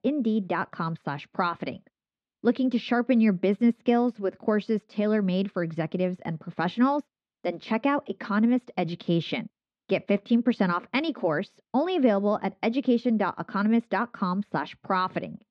indeed.com slash profiting Looking to sharpen your business skills with courses tailor-made for executives and professionals? Then check out Economist Education. Get 15% off any course, only available at education.economist.com/profiting.